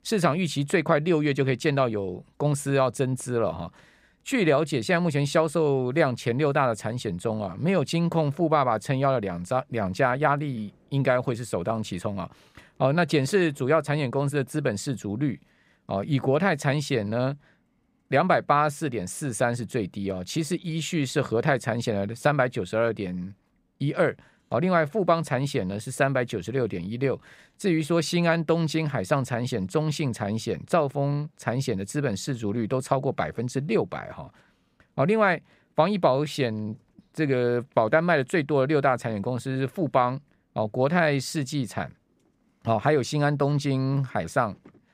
市场预期最快六月就可以见到有公司要增资了哈、哦。据了解，现在目前销售量前六大的产险中啊，没有金控富爸爸撑腰的两家两家压力应该会是首当其冲啊。哦，那检视主要产险公司的资本适足率哦，以国泰产险呢？两百八十四点四三是最低哦，其实一序是和泰产险的三百九十二点一二哦，另外富邦产险呢是三百九十六点一六。至于说新安、东京海上产险、中信产险、兆丰产险的资本市足率都超过百分之六百哈另外防疫保险这个保单卖的最多的六大产险公司是富邦哦、国泰世纪产哦，还有新安、东京海上。